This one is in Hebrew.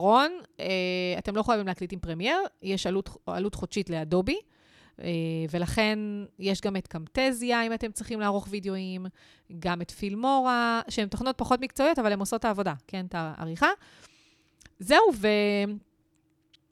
אתם לא חייבים להקליט עם פרמייר, יש עלות, עלות חודשית לאדובי, ולכן יש גם את קמטזיה, אם אתם צריכים לערוך וידאואים, גם את פילמורה, שהן תוכנות פחות מקצועיות, אבל הן עושות את העבודה, כן? את העריכה. זהו, ו...